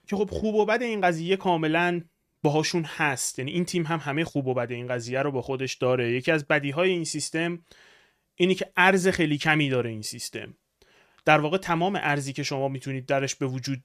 که خب خوب و بد این قضیه کاملا باهاشون هست یعنی این تیم هم همه خوب و بد این قضیه رو با خودش داره یکی از بدیهای این سیستم اینی که ارز خیلی کمی داره این سیستم در واقع تمام ارزی که شما میتونید درش به وجود